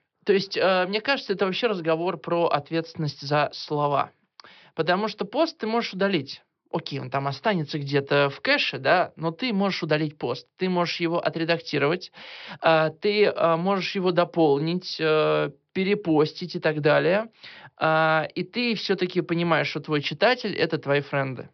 То есть, мне кажется, это вообще разговор про ответственность за слова. Потому что пост ты можешь удалить. Окей, он там останется где-то в кэше, да, но ты можешь удалить пост, ты можешь его отредактировать, ты можешь его дополнить, перепостить и так далее. И ты все-таки понимаешь, что твой читатель это твои френды.